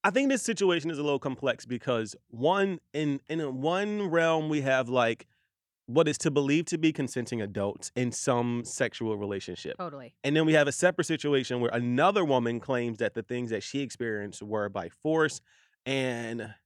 I think this situation is a little complex because one in in one realm we have like, what is to believe to be consenting adults in some sexual relationship? Totally. And then we have a separate situation where another woman claims that the things that she experienced were by force, and